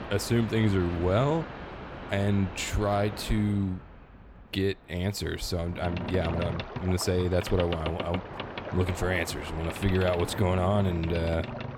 assume things are well and try to get answers. So I'm, I'm yeah, I'm gonna, I'm, I'm gonna say that's what I want. I, I'll, I'm looking for answers. I want to figure out what's going on and uh